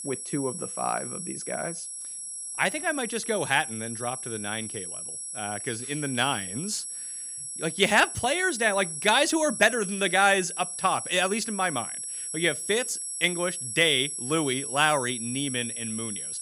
with two of the five of these guys. I think I might just go Hatton, then drop to the nine K level, because uh, in the nines. Like, you have players down, like, guys who are better than the guys up top, at least in my mind. Like you have Fitz, English, Day, Louie, Lowry, Neiman, and Munoz.